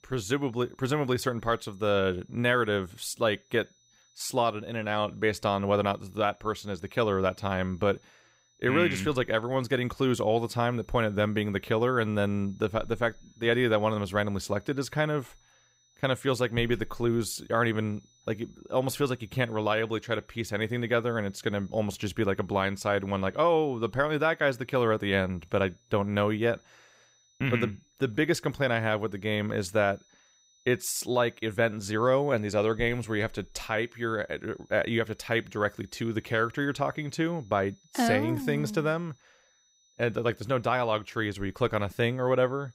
Presumably, presumably, certain parts of the narrative like get slotted in and out based on whether or not that person is the killer at that time. But it really mm. just feels like everyone's getting clues all the time that point at them being the killer, and then the fa- the fact the idea that one of them is randomly selected is kind of kind of feels like maybe the clues aren't even like it almost feels like you can't reliably try to piece anything together, and it's going to almost just be like a blind side one, like oh, apparently that guy's the killer at the end, but I don't know yet. Mm-hmm. But the the biggest complaint I have with the game is that it's like Event Zero and these other games where you have to type your you have to type directly to the character you're talking to by saying oh. things to them, and like there's no dialogue trees where you click on a thing or whatever,